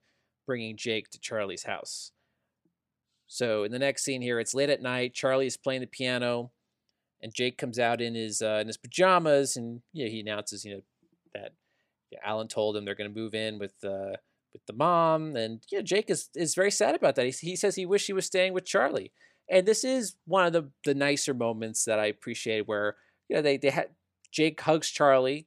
bringing Jake to Charlie's house. So in the next scene here, it's late at night. Charlie is playing the piano. And Jake comes out in his uh, in his pajamas and yeah you know, he announces you know that you know, Alan told him they're gonna move in with uh, with the mom and you know, Jake is is very sad about that he, he says he wished he was staying with Charlie and this is one of the, the nicer moments that I appreciate where you know they, they had Jake hugs Charlie